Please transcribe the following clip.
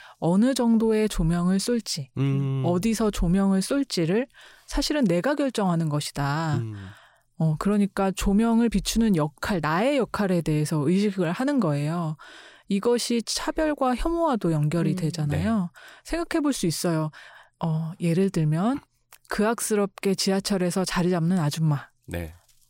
어느 정도의 조명을 쏠지, 음. 어디서 조명을 쏠지를 사실은 내가 결정하는 것이다. 음. 어, 그러니까 조명을 비추는 역할, 나의 역할에 대해서 의식을 하는 거예요. 이것이 차별과 혐오와도 연결이 음. 되잖아요. 네. 생각해 볼수 있어요. 어, 예를 들면 그악스럽게 지하철에서 자리 잡는 아줌마. 네.